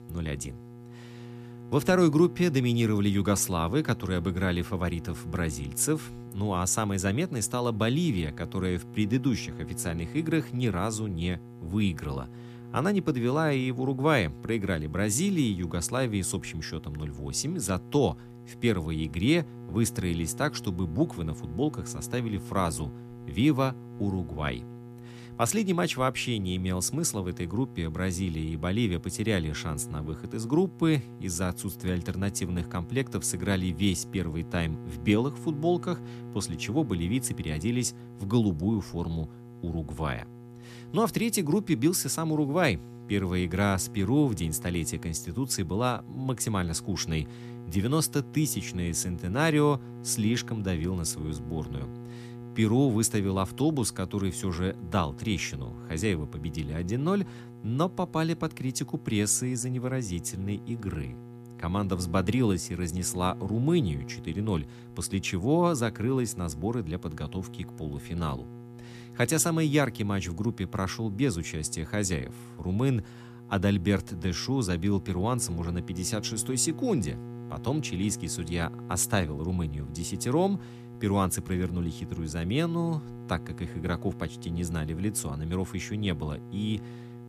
Во второй группе доминировали югославы, которые обыграли фаворитов бразильцев. Ну а самой заметной стала Боливия, которая в предыдущих официальных играх ни разу не выиграла. Она не подвела и в Уругвае. Проиграли Бразилии и Югославии с общим счетом 0-8. Зато в первой игре выстроились так, чтобы буквы на футболках составили фразу «Вива Уругвай». Последний матч вообще не имел смысла, в этой группе Бразилия и Боливия потеряли шанс на выход из группы, из-за отсутствия альтернативных комплектов сыграли весь первый тайм в белых футболках, после чего боливийцы переоделись в голубую форму Уругвая. Ну а в третьей группе бился сам Уругвай. Первая игра с Перу в день столетия Конституции была максимально скучной. 90-тысячное Сентенарио слишком давил на свою сборную. Перу выставил автобус, который все же дал трещину. Хозяева победили 1-0, но попали под критику прессы из-за невыразительной игры. Команда взбодрилась и разнесла Румынию 4-0, после чего закрылась на сборы для подготовки к полуфиналу. Хотя самый яркий матч в группе прошел без участия хозяев. Румын Адальберт Дешу забил перуанцам уже на 56-й секунде. Потом чилийский судья оставил Румынию в десятером, Перуанцы провернули хитрую замену, так как их игроков почти не знали в лицо, а номеров еще не было. И